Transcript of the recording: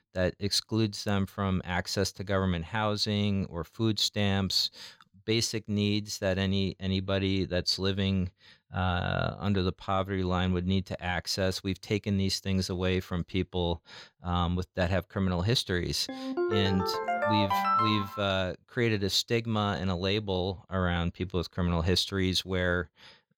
that excludes them from access to government housing or food stamps. Basic needs that any anybody that's living uh, under the poverty line would need to access, we've taken these things away from people um, with that have criminal histories, and we've we've uh, created a stigma and a label around people with criminal histories where